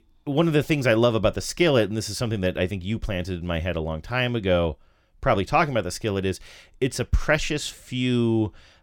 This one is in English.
One of the things I love about the skillet, and this is something that I think you planted in my head a long time ago, probably talking about the skillet, is it's a precious few